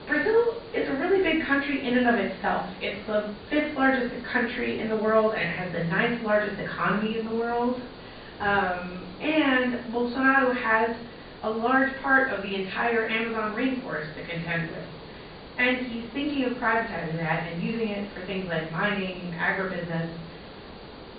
Brazil is a really big country in and of itself. It's the fifth largest country in the world and it has the ninth largest economy in the world. Um, and Bolsonaro has a large part of the entire Amazon rainforest to contend with. And he's thinking of privatizing that and using it for things like mining and agribusiness.